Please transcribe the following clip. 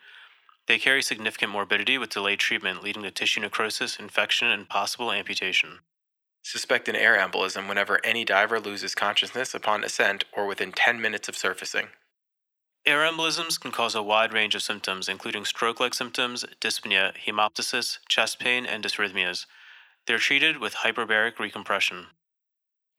They carry significant morbidity with delayed treatment leading to tissue necrosis, infection, and possible amputation. Suspect an air embolism whenever any diver loses consciousness upon ascent or within 10 minutes of surfacing. Air embolisms can cause a wide range of symptoms, including stroke-like symptoms, dyspnea, hemoptysis, chest pain, and dysrhythmias. They are treated with hyperbaric recompression.